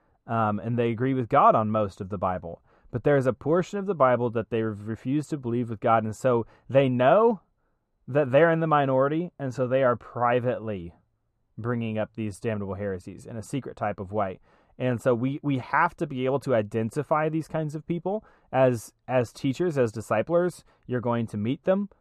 Um, and they agree with God on most of the Bible. But there is a portion of the Bible that they refuse to believe with God. And so they know. That they're in the minority, and so they are privately bringing up these damnable heresies in a secret type of way. And so we, we have to be able to identify these kinds of people as as teachers, as disciplers. You're going to meet them,